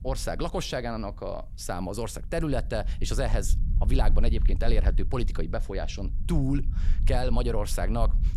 ország lakosságának a száma, az ország területe, és az ehhez a világban egyébként elérhető politikai befolyáson túl kell Magyarországnak